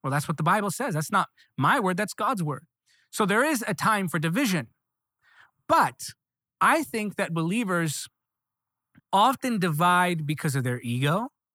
Well, that's what the Bible says. That's not my word, that's God's word. So there is a time for division. But I think that believers often divide because of their ego,